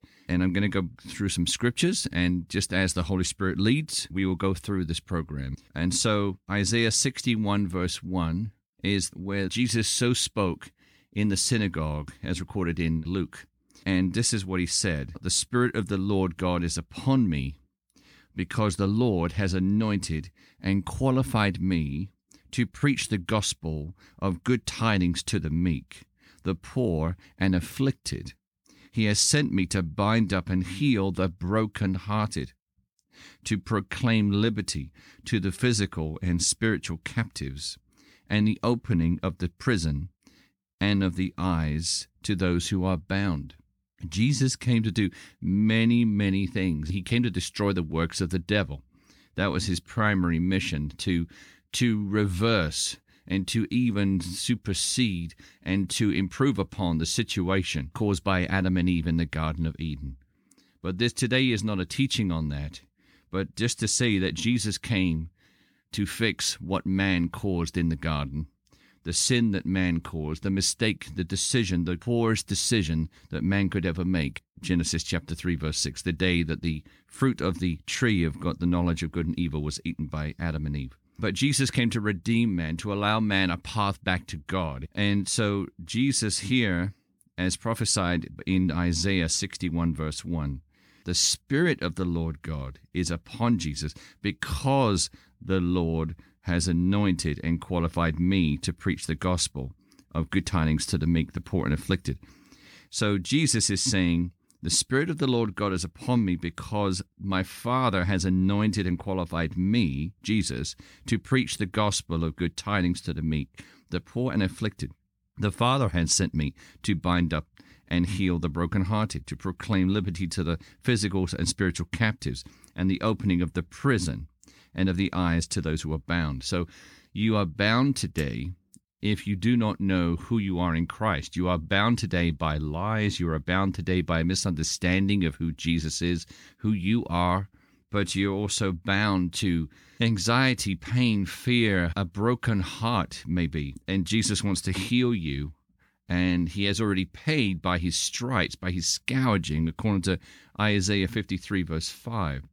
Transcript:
And I'm going to go through some scriptures. And just as the Holy Spirit leads, we will go through this program. And so, Isaiah 61, verse 1 is where jesus so spoke in the synagogue as recorded in luke and this is what he said the spirit of the lord god is upon me because the lord has anointed and qualified me to preach the gospel of good tidings to the meek the poor and afflicted he has sent me to bind up and heal the broken-hearted to proclaim liberty to the physical and spiritual captives and the opening of the prison and of the eyes to those who are bound jesus came to do many many things he came to destroy the works of the devil that was his primary mission to to reverse and to even supersede and to improve upon the situation caused by adam and eve in the garden of eden but this today is not a teaching on that but just to say that jesus came to fix what man caused in the garden, the sin that man caused, the mistake, the decision, the poorest decision that man could ever make. Genesis chapter 3, verse 6, the day that the fruit of the tree of God, the knowledge of good and evil, was eaten by Adam and Eve. But Jesus came to redeem man, to allow man a path back to God. And so Jesus, here, as prophesied in Isaiah 61, verse 1, the Spirit of the Lord God is upon Jesus because the Lord has anointed and qualified me to preach the gospel of good tidings to the meek, the poor, and afflicted. So Jesus is saying, The Spirit of the Lord God is upon me because my Father has anointed and qualified me, Jesus, to preach the gospel of good tidings to the meek, the poor, and afflicted. The Father has sent me to bind up. And heal the brokenhearted, to proclaim liberty to the physical and spiritual captives, and the opening of the prison and of the eyes to those who are bound. So, you are bound today if you do not know who you are in Christ. You are bound today by lies. You are bound today by a misunderstanding of who Jesus is, who you are. But you're also bound to anxiety, pain, fear, a broken heart, maybe. And Jesus wants to heal you and he has already paid by his stripes by his scourging according to isaiah 53 verse 5